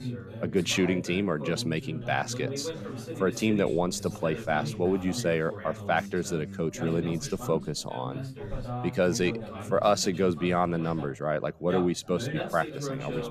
a good shooting team or just making baskets for a team that wants to play fast, what would you say are, are factors that a coach really needs to focus on? Because it, for us, it goes beyond the numbers, right? Like, what are we supposed to be practicing? Are we